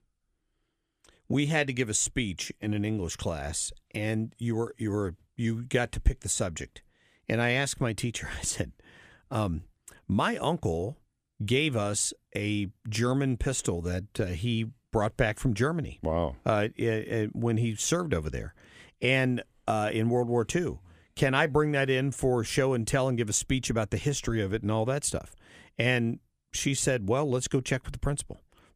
we had to give a speech in an English class, and you were you were you got to pick the subject. And I asked my teacher. I said, um, "My uncle gave us a German pistol that uh, he brought back from Germany. Wow! Uh, it, it, when he served over there, and uh, in World War II, can I bring that in for show and tell and give a speech about the history of it and all that stuff?" And she said, Well, let's go check with the principal.